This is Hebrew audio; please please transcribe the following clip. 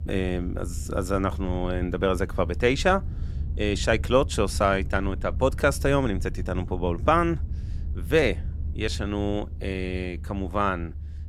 אז אנחנו נדבר על זה כבר בתשע. שי קלוט, שעושה איתנו את הפודקאסט היום, נמצאת איתנו פה באולפן. ויש לנו כמובן